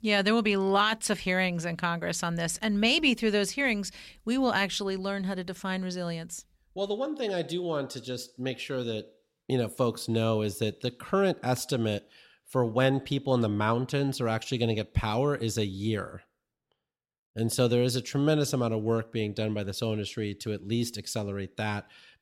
yeah, there will be lots of hearings in congress on this, and maybe through those hearings we will actually learn how to define resilience. well, the one thing i do want to just make sure that, you know, folks know is that the current estimate, for when people in the mountains are actually going to get power, is a year. And so there is a tremendous amount of work being done by the solar industry to at least accelerate that